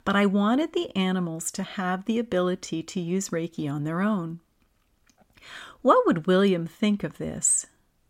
But I wanted the animals to have the ability to use Reiki on their own. What would William think of this?